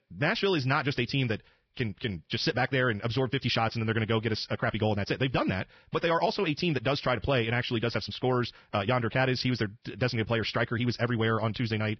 nashville is not just a team that can can just sit back there and absorb 50 shots and then they're going to go get us a, a crappy goal and that's it they've done that but they are also a team that does try to play and actually does have some scores uh yonder cadiz he was their designated player striker he was everywhere on tuesday night